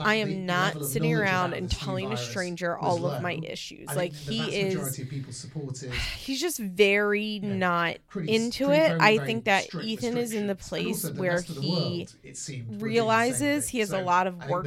I am not sitting around and telling a stranger all of my issues. Like, he is, he's just very not into it. I think that Ethan is in the place where he realizes he has a lot of